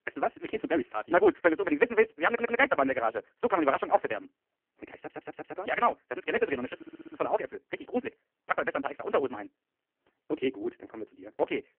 Weißt du was, wir gehen zu Barrys Party. Na gut, wenn du es unbedingt wissen willst, wir haben eine Geisterbahn in der Garage. So kann man die Überraschung auch verderben. Eine Geisterbahn? Ja genau. Da sind Skelette drin und eine Schüssel voller Augäpfel. Richtig gruselig. Pack mal besser ein paar extra Unterhosen ein. Okay, gut. Dann kommen wir zu dir. Okay.